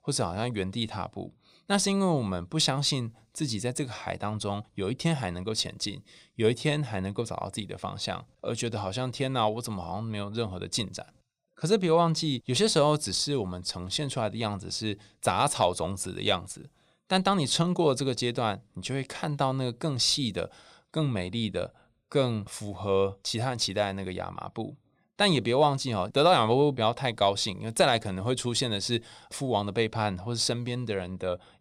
或者好像原地踏步。那是因为我们不相信自己在这个海当中有一天还能够前进，有一天还能够找到自己的方向，而觉得好像天哪、啊，我怎么好像没有任何的进展？可是别忘记，有些时候只是我们呈现出来的样子是杂草种子的样子，但当你撑过这个阶段，你就会看到那个更细的、更美丽的。更符合其他人期待的那个亚麻布，但也别忘记哦，得到亚麻布不要太高兴，因为再来可能会出现的是父王的背叛，或是身边的人的